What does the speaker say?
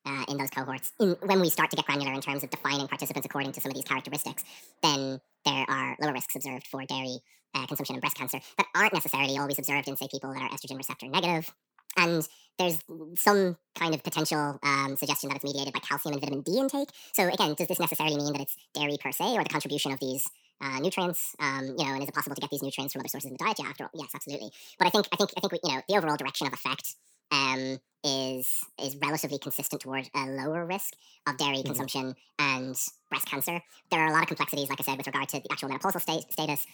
in those cohorts in when we start to get granular in terms of defining participants according to some of these characteristics, then, there are lower risks observed for dairy uh, consumption and breast cancer that aren't necessarily always observed in, say, people that are estrogen receptor negative. And there's some kind of potential um, suggestion that it's mediated by calcium and vitamin D intake. So, again, does this necessarily mean that it's dairy per se or the contribution of these? Uh, nutrients um, you know and is it possible to get these nutrients from other sources in the diet yeah after all yes absolutely but i think i think i think we you know the overall direction of effect um, is is relatively consistent toward a lower risk of dairy mm-hmm. consumption and breast cancer there are a lot of complexities, like I said, with regard to the actual menopausal state status,